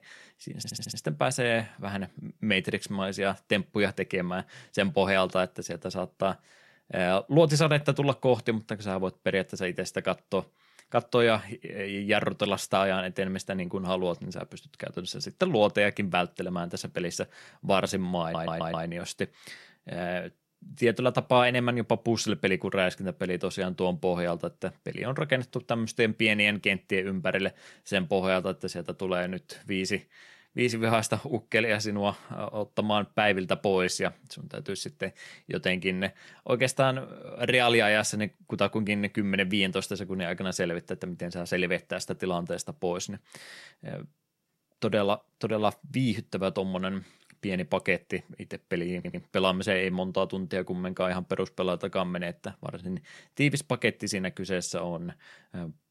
siinä sitten pääsee vähän matrixmaisia temppuja tekemään sen pohjalta, että sieltä saattaa luotisadetta tulla kohti, mutta sä voit periaatteessa itse sitä katsoa, kattoja ja jarrutella sitä ajan etenemistä niin kuin haluat, niin sä pystyt käytännössä sitten luotejakin välttelemään tässä pelissä varsin mainiosti. Tietyllä tapaa enemmän jopa puzzle-peli kuin räiskintäpeli tosiaan tuon pohjalta, että peli on rakennettu tämmöisten pienien kenttien ympärille sen pohjalta, että sieltä tulee nyt viisi viisi vihaista ukkelia sinua ottamaan päiviltä pois ja sun täytyy sitten jotenkin ne, oikeastaan reaaliajassa ne kutakuinkin ne 10-15 sekunnin aikana selvittää, että miten saa selvittää sitä tilanteesta pois. Ne. Todella, todella viihyttävä tuommoinen pieni paketti itse peliin. Pelaamiseen ei montaa tuntia kummenkaan ihan peruspelaajatakaan mene, että varsin tiivis paketti siinä kyseessä on.